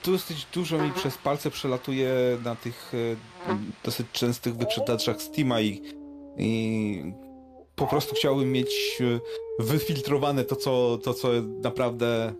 dosyć dużo mi przez palce przelatuje na tych dosyć częstych wyprzedaczach Steama i i po prostu chciałbym mieć wyfiltrowane to co, to, co naprawdę